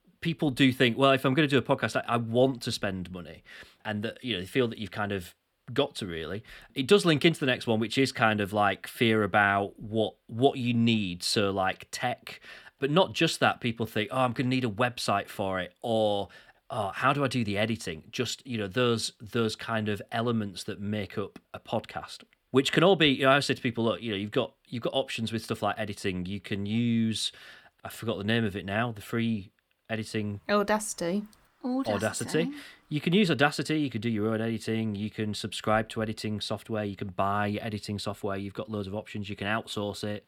people do think. Well, if I'm going to do a podcast, I, I want to spend money, and that you know they feel that you have kind of got to really. It does link into the next one, which is kind of like fear about what what you need. So like tech, but not just that, people think, oh, I'm gonna need a website for it or oh, how do I do the editing? Just, you know, those those kind of elements that make up a podcast. Which can all be you know, I say to people, look, you know, you've got you've got options with stuff like editing. You can use I forgot the name of it now, the free editing Audacity. Audacity. Audacity. You can use audacity, you can do your own editing, you can subscribe to editing software, you can buy editing software. You've got loads of options. You can outsource it.